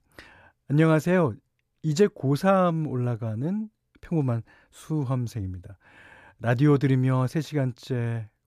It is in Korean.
안녕하세요. 이제 고3 올라가는 평범한 수험생입니다. 라디오 들으며 3시간째